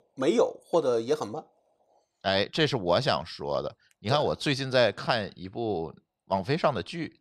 没有或者也很慢。哎，这是我想说的。你看，我最近在看一部网飞上的剧